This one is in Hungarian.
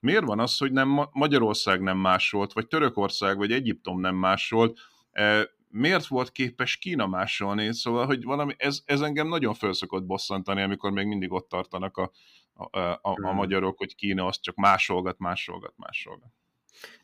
miért van az, hogy nem Magyarország nem másolt, vagy Törökország, vagy Egyiptom nem másolt, miért volt képes Kína másolni? Szóval, hogy valami, ez, ez engem nagyon szokott bosszantani, amikor még mindig ott tartanak a, a, a, a, hmm. a magyarok, hogy Kína azt csak másolgat, másolgat, másolgat.